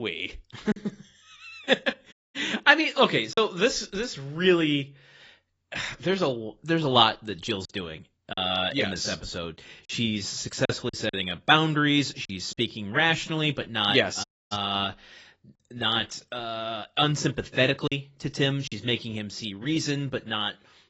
we. I mean, okay, so, this, this really... There's a there's a lot that Jill's doing uh yes. in this episode. She's successfully setting up boundaries, she's speaking rationally, but not, yes. uh, not uh unsympathetically to Tim. She's making him see reason, but not